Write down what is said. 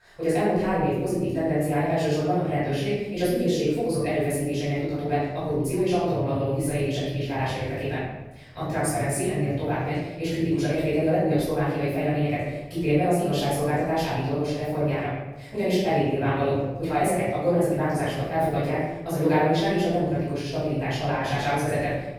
hogy az elmúlt három év pozitív tendenciája elsősorban a rendőrség és az ügyészség fokozott erőfeszítéseinek tudható be a korrupció és a hatalommal való visszaélések kivizsgálása érdekében. A Transparency ennél tovább megy, és kritikusan értékeli a legújabb szlovákiai fejleményeket, kitérve az igazságszolgáltatás állítólagos reformjára. Ugyanis elég nyilvánvaló, hogy ha ezeket a kormányzati változásokat elfogadják, az a jogállamiság és a demokratikus stabilitás aláásásához vezethet,